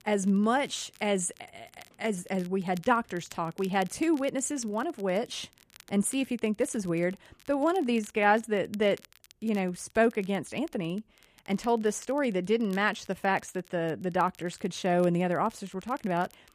as much as as as we had doctors talk we had two witnesses one of which and see if you think this is weird but one of these guys that that you know spoke against Anthony and told this story that didn't match the facts that the the doctors could show and the other officers were talking about